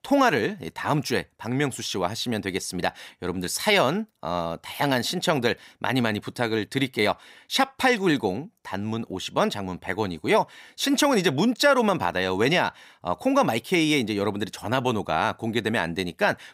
통화를 다음 주에 박명수 씨와 하시면 되겠습니다. 여러분들 사연, 어, 다양한 신청들 많이 많이 부탁을 드릴게요. 샵8910 단문 50원, 장문 100원이고요. 신청은 이제 문자로만 받아요. 왜냐, 어, 콩과 마이케이에 이제 여러분들이 전화번호가 공개되면 안 되니까